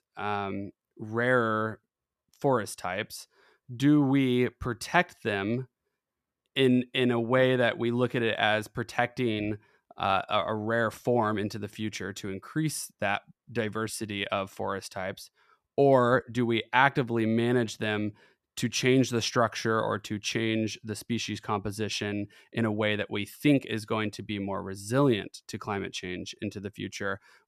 um, rarer forest types do we protect them in in a way that we look at it as protecting uh, a rare form into the future to increase that diversity of forest types or do we actively manage them to change the structure or to change the species composition in a way that we think is going to be more resilient to climate change into the future